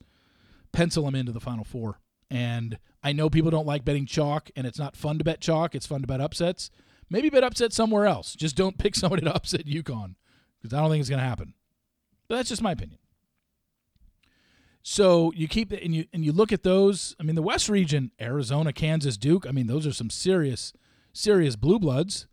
pencil them into the final four. And I know people don't like betting chalk, and it's not fun to bet chalk. It's fun to bet upsets. Maybe bet upsets somewhere else. Just don't pick somebody to upset Yukon, because I don't think it's going to happen. But that's just my opinion. So you keep it and you, and you look at those. I mean, the West region, Arizona, Kansas, Duke, I mean, those are some serious, serious blue bloods.